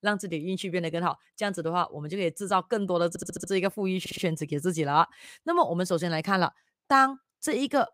让自己的运气变得更好。这样子的话，我们就可以制造更多的这个富裕圈子给自己了、啊。那么，我们首先来看了，当这一个